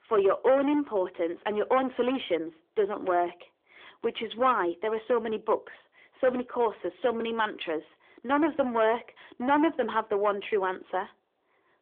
for your own importance and your own solutions doesn't work. Which is why there are so many books, so many courses, so many mantras. None of them work, none of them have the one true answer.